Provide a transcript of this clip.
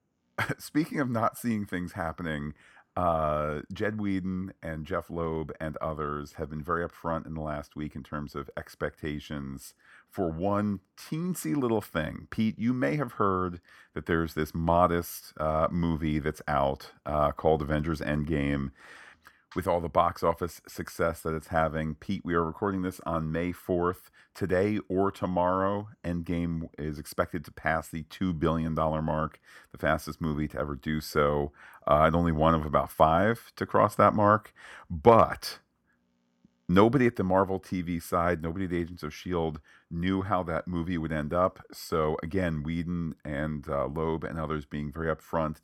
Speaking of not seeing things happening, uh, Jed Whedon and Jeff Loeb and others have been very upfront in the last week in terms of expectations for one teensy little thing. Pete, you may have heard that there's this modest uh, movie that's out uh, called Avengers Endgame. With all the box office success that it's having. Pete, we are recording this on May 4th. Today or tomorrow, Endgame is expected to pass the $2 billion mark, the fastest movie to ever do so. Uh, and only one of about five to cross that mark. But nobody at the Marvel TV side, nobody at the Agents of S.H.I.E.L.D. knew how that movie would end up. So, again, Whedon and uh, Loeb and others being very upfront